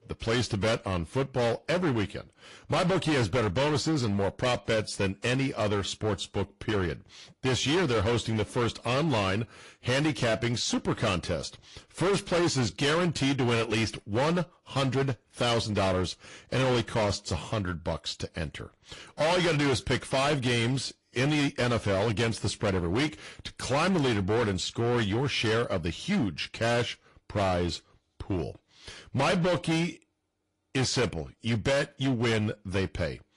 the place to bet on football every weekend. My bookie has better bonuses and more prop bets than any other sports book period. This year they're hosting the first online handicapping super contest. First place is guaranteed to win at least $100,000 and it only costs 100 bucks to enter. All you got to do is pick 5 games in the NFL against the spread every week to climb the leaderboard and score your share of the huge cash prize pool my Bookie is simple you bet you win they pay